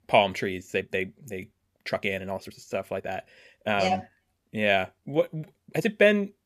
palm trees. They they they truck in and all sorts of stuff like that. um Yeah. yeah. What has it been?